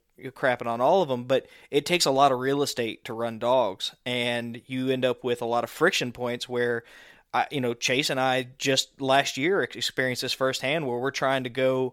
you're crapping on all of them, but it takes a lot of real estate to run dogs and you end up with a lot of friction points where I, you know, Chase and I just last year experienced this firsthand where we're trying to go.